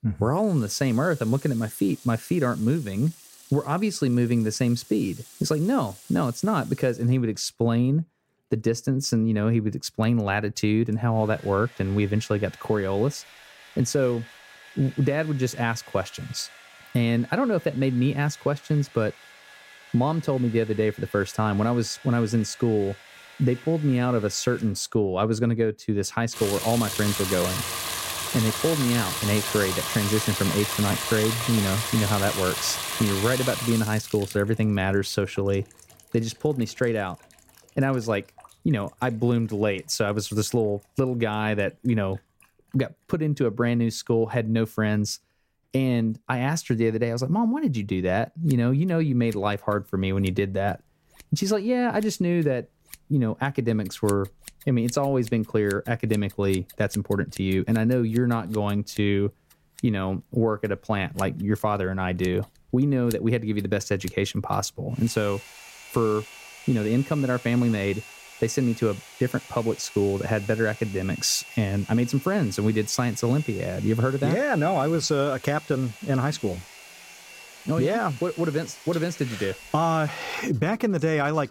Mm-hmm. We're all on the same earth. I'm looking at my feet. My feet aren't moving. We're obviously moving the same speed. He's like, no, no, it's not. Because, and he would explain the distance and, you know, he would explain latitude and how all that worked. And we eventually got to Coriolis. And so w- dad would just ask questions. And I don't know if that made me ask questions, but mom told me the other day for the first time when i was when i was in school they pulled me out of a certain school i was going to go to this high school where all my friends were going and they pulled me out in eighth grade that transition from eighth to ninth grade you know you know how that works you're right about to be in the high school so everything matters socially they just pulled me straight out and i was like you know i bloomed late so i was this little little guy that you know got put into a brand new school had no friends and i asked her the other day i was like mom why did you do that you know you know you made life hard for me when you did that and she's like yeah i just knew that you know academics were i mean it's always been clear academically that's important to you and i know you're not going to you know work at a plant like your father and i do we know that we had to give you the best education possible and so for you know the income that our family made they sent me to a different public school that had better academics and i made some friends and we did science olympiad you ever heard of that yeah no i was a, a captain in high school oh yeah, yeah. What, what events what events did you do uh, back in the day i